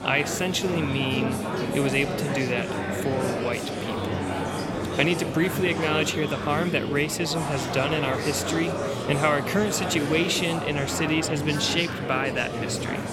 I essentially mean it was able to do that for white people. I need to briefly acknowledge here the harm that racism has done in our history and how our current situation in our cities has been shaped by that history.